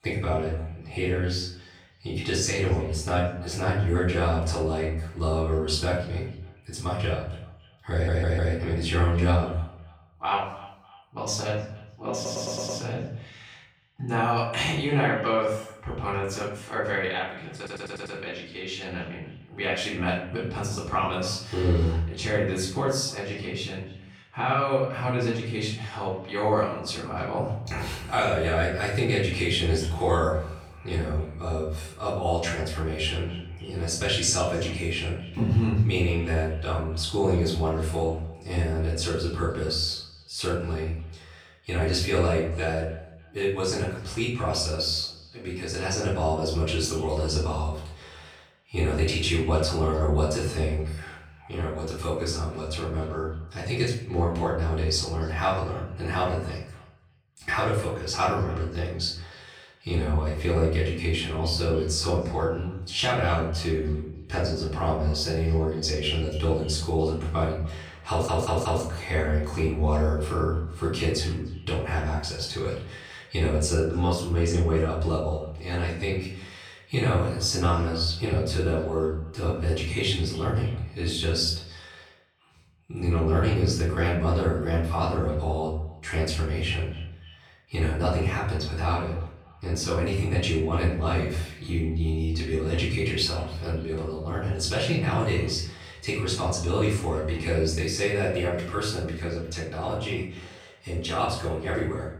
think about it, haters you could just say to them, it's not, it's not your job to like, love, or respect me. it's my job. All right? i mean, it's your own job. wow. well said. well said. now, you and i are both proponents of, are very advocates of education. i mean, we actually met with pencils of promise, mm-hmm. a charity that supports education. How, how does education help your own survival? Uh, yeah, I, I think education is the core, you know, of, of all transformation. And you know, especially self education, mm-hmm. meaning that um, schooling is wonderful and it serves a purpose, certainly. You know, I just feel like that it wasn't a complete process because it hasn't evolved as much as the world has evolved. You know, they teach you what to learn or what to think, you know, what to focus on, what to remember. I think it's more important nowadays to learn how to learn and how to think, how to focus, how to remember things. You know, I feel like education also—it's so important. Shout out to Pencils of Promise, any organization that's building schools and providing health care and clean water for for kids who don't have access to it. You know, it's a, the most amazing way to up level. And I think, you know, synonymous, you know, to that word of education is learning. Is just, you know, learning is the grandmother or grandfather of all transformation. You know, nothing happens without it and so anything that you want in life you, you need to be able to educate yourself and be able to learn it. and especially nowadays take responsibility for it because they say that the average person because of technology and jobs going everywhere